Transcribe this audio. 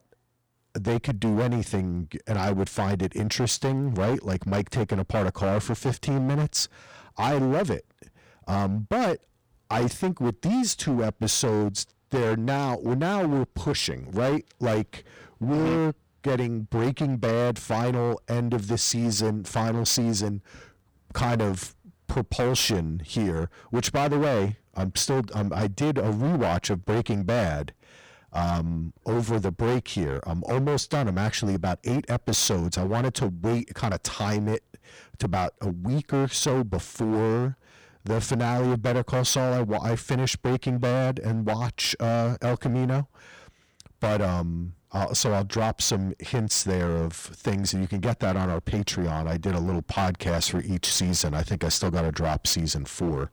they could do anything and I would find it interesting, right? Like Mike taking apart a car for 15 minutes. I love it. Um, but I think with these two episodes, they're now, well, now we're pushing, right? Like, we're mm-hmm. getting breaking bad final end of the season final season kind of propulsion here which by the way i'm still um, i did a rewatch of breaking bad um, over the break here i'm almost done i'm actually about eight episodes i wanted to wait kind of time it to about a week or so before the finale of better call saul i, I finished breaking bad and watch uh, el camino but um. Uh, so i'll drop some hints there of things that you can get that on our patreon i did a little podcast for each season i think i still got to drop season four